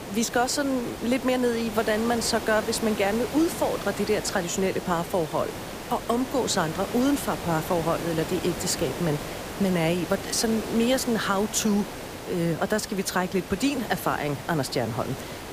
vi skal også sådan lidt mere ned i, hvordan man så gør, hvis man gerne vil udfordre det der traditionelle parforhold og omgås andre uden for parforholdet eller det ægteskab, man, man er i. Hvor, sådan mere sådan how to og der skal vi trække lidt på din erfaring, Anders Stjernholm.